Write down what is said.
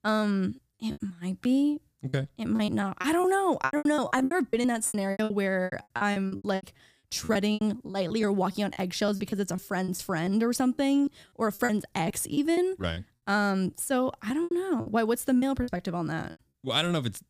um it might be okay. it might not i don't know i don't know i've never been in that scenario where i'm like treading lightly or walking on eggshells because it's a friend's friend or something or a friend's ex even right um so i don't know why what's the male perspective on that well i don't know if it's